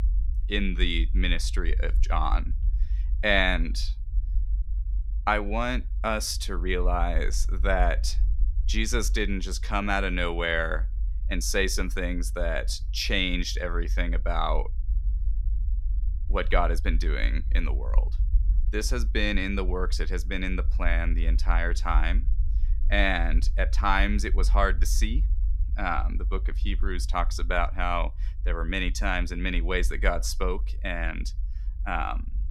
in the ministry of John. And I want us to realize that Jesus didn't just come out of nowhere and say some things that changed everything about what God has been doing in the world. This has been in the works, it has been in the plan the entire time. And at times it was hard to see. Um, the book of Hebrews talks about how there were many times and many ways that God spoke. And, um,